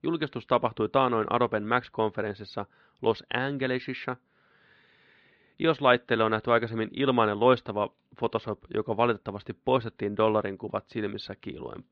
Julkistus tapahtui taanoin Adoben Max-konferenssissa Los Angelesissa. Jos laitteelle on nähty aikaisemmin ilmainen loistava Photoshop, joka valitettavasti poistettiin dollarin kuvat silmissä kiiluen